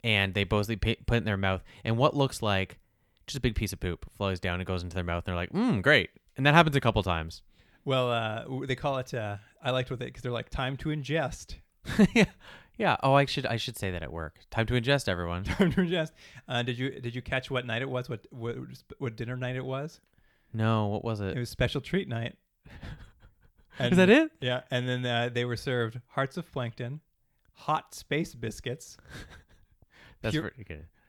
And they both put it in their mouth, and what looks like just a big piece of poop flows down and goes into their mouth, and they're like, mm, great, and that happens a couple times well uh, they call it uh, I liked with they, it because they're like time to ingest yeah. yeah oh i should I should say that at work time to ingest everyone Time to ingest uh, did you did you catch what night it was what what what dinner night it was? no, what was it it was special treat night, and, is that it yeah, and then uh, they were served hearts of plankton, hot space biscuits.